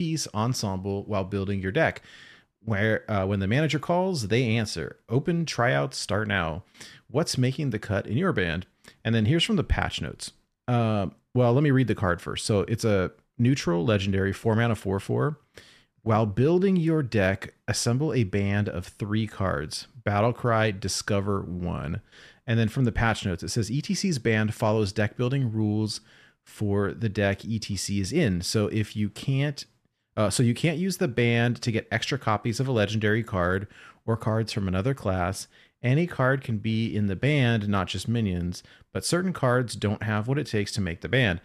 ensemble while building your deck. Where uh, When the manager calls, they answer. Open, try out, start now. What's making the cut in your band? And then here's from the patch notes. Uh, well, let me read the card first. So it's a neutral legendary, four mana, four four. While building your deck, assemble a band of three cards. Battlecry, discover one, and then from the patch notes it says, "ETC's band follows deck building rules for the deck ETC is in." So if you can't, uh, so you can't use the band to get extra copies of a legendary card or cards from another class. Any card can be in the band, not just minions. But certain cards don't have what it takes to make the band.